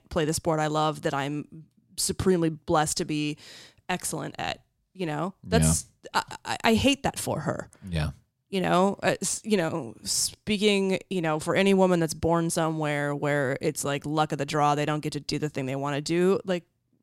play the sport I love. That I'm. Supremely blessed to be excellent at, you know. That's yeah. I, I, I hate that for her. Yeah, you know, uh, you know, speaking, you know, for any woman that's born somewhere where it's like luck of the draw, they don't get to do the thing they want to do. Like,